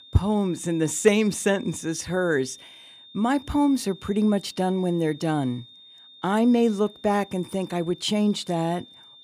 poems in the same sentence as hers. My poems are pretty much done when they're done. I may look back and think I would change that,